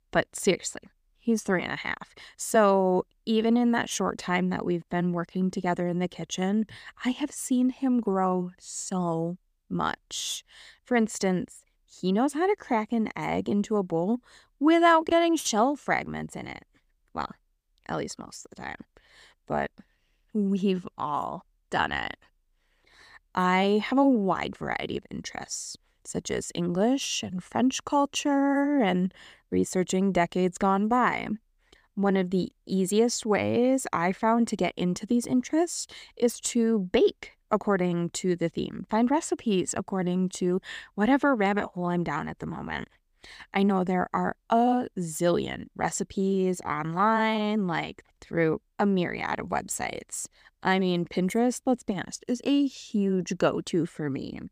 but seriously, he's three and a half. So, even in that short time that we've been working together in the kitchen, I have seen him grow so much. For instance, he knows how to crack an egg into a bowl without getting shell fragments in it. Well, at least most of the time. But we've all done it. I have a wide variety of interests such as English and French culture and researching decades gone by one of the easiest ways i found to get into these interests is to bake according to the theme find recipes according to whatever rabbit hole i'm down at the moment i know there are a zillion recipes online like through a myriad of websites i mean pinterest let's be honest is a huge go to for me